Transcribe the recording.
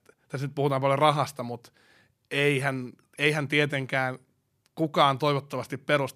tässä nyt puhutaan paljon rahasta, mutta hän tietenkään kukaan toivottavasti